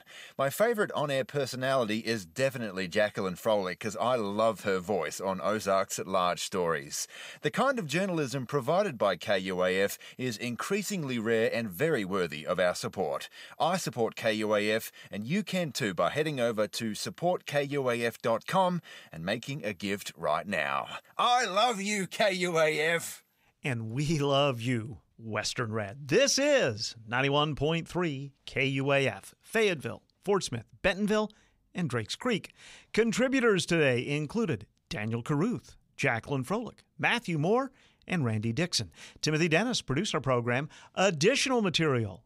My favourite on air personality is definitely Jacqueline Froelich because I love her voice on Ozarks at Large Stories. The kind of journalism provided by KUAF is increasingly rare and very worthy of our support. I support KUAF and you can too by heading over to supportkuaf.com and making a give right now. I love you KUAF! And we love you, Western Red. This is 91.3 KUAF. Fayetteville, Fort Smith, Bentonville, and Drake's Creek. Contributors today included Daniel Carruth, Jacqueline Froelich, Matthew Moore, and Randy Dixon. Timothy Dennis produced our program. Additional material